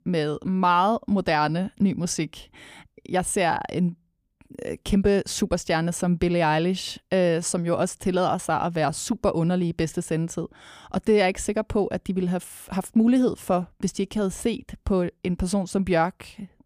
med meget moderne ny musik. Jeg ser en kæmpe superstjerne som Billie Eilish, øh, som jo også tillader sig at være super underlige i bedste sendetid. Og det er jeg ikke sikker på, at de ville have haft mulighed for, hvis de ikke havde set på en person som Bjørk,